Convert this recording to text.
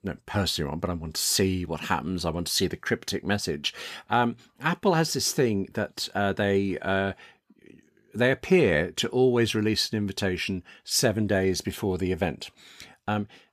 no, personally want, but I want to see what happens. I want to see the cryptic message. Um, Apple has this thing that uh, they. Uh, they appear to always release an invitation seven days before the event. Um,